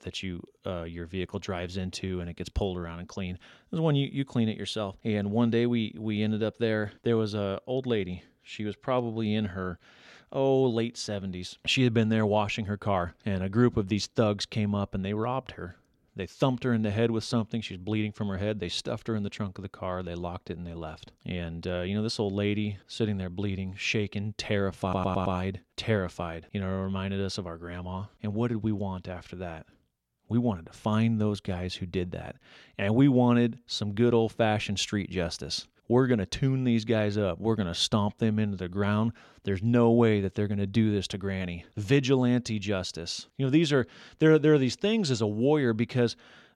you uh, your vehicle drives into and it gets pulled around and clean there's one you, you clean it yourself and one day we we ended up there there was a old lady she was probably in her oh late 70s she had been there washing her car and a group of these thugs came up and they robbed her they thumped her in the head with something she's bleeding from her head they stuffed her in the trunk of the car they locked it and they left and uh, you know this old lady sitting there bleeding shaken terrified terrified you know it reminded us of our grandma and what did we want after that we wanted to find those guys who did that and we wanted some good old fashioned street justice we're going to tune these guys up we're going to stomp them into the ground there's no way that they're going to do this to granny vigilante justice you know these are there there are these things as a warrior because